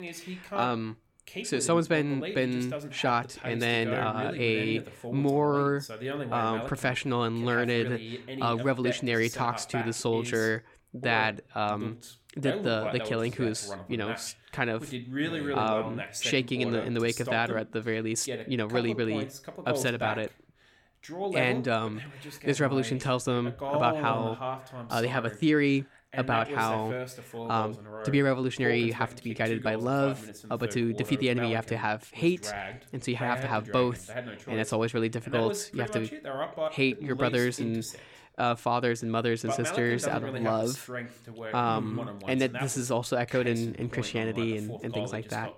um so someone's been been shot and then uh, a more um, professional and learned, a uh, revolutionary talks to the soldier that um, did the, the killing, who is you know kind of um, shaking in the in the wake of that, or at the very least, you know, really really upset about it. And um, this revolution tells them about how uh, they have a theory about how um, to be a revolutionary. You have to be guided by love, uh, but to defeat the enemy, you have to have hate, and so you have to have both. And it's always really difficult. You have to hate your brothers and. Uh, fathers and mothers and sisters out of love, um, mm-hmm. and that this is also echoed in, in Christianity and, and things like that.